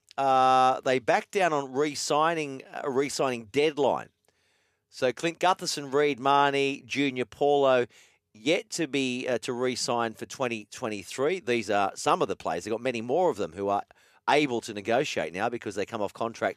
they backed down on re-signing uh, re-signing deadline. So Clint Gutherson, Reed Marney Junior Paulo, yet to be uh, to re-sign for twenty twenty three. These are some of the players. They have got many more of them who are. Able to negotiate now because they come off